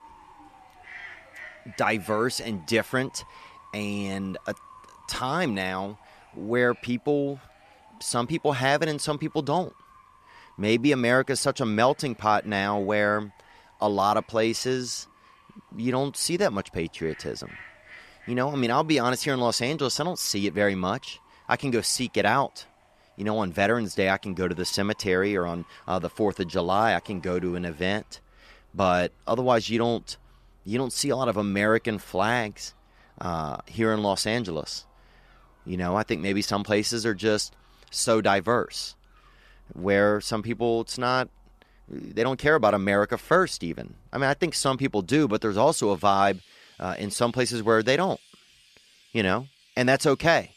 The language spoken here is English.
diverse and different and a, time now where people, some people have it and some people don't. maybe america's such a melting pot now where a lot of places you don't see that much patriotism. you know, i mean, i'll be honest here in los angeles, i don't see it very much. i can go seek it out. you know, on veterans day i can go to the cemetery or on uh, the fourth of july i can go to an event. but otherwise you don't, you don't see a lot of american flags uh, here in los angeles. You know, I think maybe some places are just so diverse where some people, it's not, they don't care about America first, even. I mean, I think some people do, but there's also a vibe uh, in some places where they don't, you know, and that's okay.